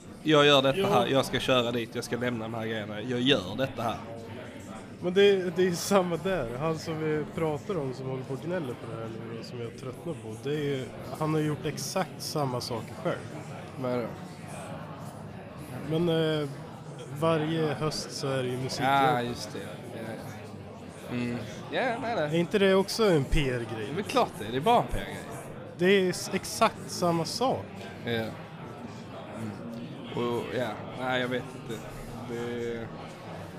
Jag gör detta jag... här Jag ska köra dit Jag ska lämna de här grejerna Jag gör detta här Men det, det är ju samma där Han som vi pratar om som håller på att gnälla på det här nu då Som jag tröttnar på det är ju, Han har gjort exakt samma saker själv Vad är det då? Men eh... Varje höst så är det ju musiker. Ja just det, ja ja. Mm. ja nej det. Är inte det också en PR-grej det är väl liksom? klart det. det är, bara en PR-grej Det är exakt samma sak. Ja. Mm. och ja, yeah. nej jag vet inte. Det